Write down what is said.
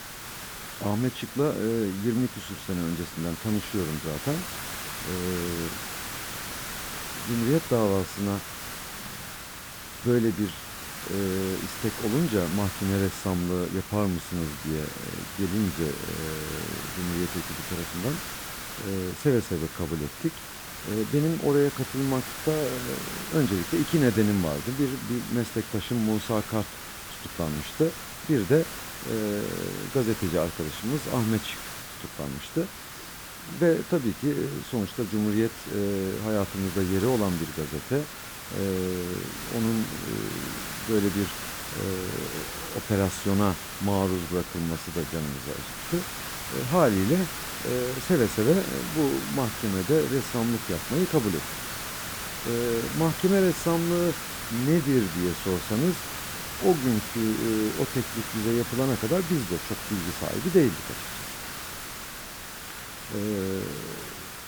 Ahmet Çık'la 22 küsur sene öncesinden tanışıyorum zaten. Cumhuriyet davasına böyle bir istek olunca mahkeme ressamlığı yapar mısınız diye gelince Cumhuriyet ekibi tarafından seve seve kabul ettik. Benim oraya katılmakta öncelikle iki nedenim vardı. Bir Bir meslektaşım Musa Kart tutuklanmıştı. Bir de e, ...gazeteci arkadaşımız Ahmet Çık tutuklanmıştı. Ve tabii ki sonuçta Cumhuriyet e, hayatımızda yeri olan bir gazete. E, onun e, böyle bir e, operasyona maruz bırakılması da canımızı acıttı. E, haliyle e, seve seve bu mahkemede ressamlık yapmayı kabul ettik. E, mahkeme ressamlığı nedir diye sorsanız... O günkü o teklif bize yapılana kadar biz de çok bilgi sahibi değildik